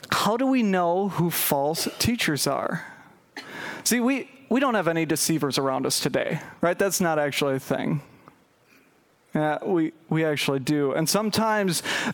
how do we know who false teachers are? See, we, we don't have any deceivers around us today, right? That's not actually a thing. Yeah, we we actually do. And sometimes